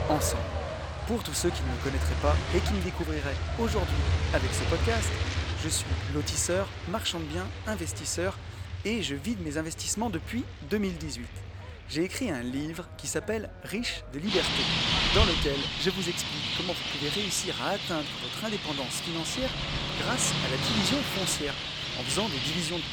ensemble. Pour tous ceux qui ne me connaîtraient pas et qui me découvriraient aujourd'hui avec ce podcast, je suis lotisseur, marchand de biens, investisseur et je vide mes investissements depuis 2018. J'ai écrit un livre qui s'appelle Riche de liberté, dans lequel je vous explique comment vous pouvez réussir à atteindre votre indépendance financière grâce à la division foncière, en faisant des divisions de